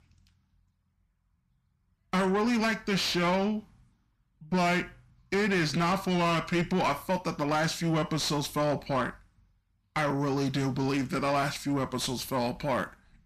I really like the show, but it is not for a lot of people. I felt that the last few episodes fell apart. I really do believe that the last few episodes fell apart.